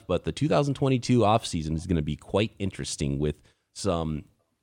but the 2022 offseason is going to be quite interesting with some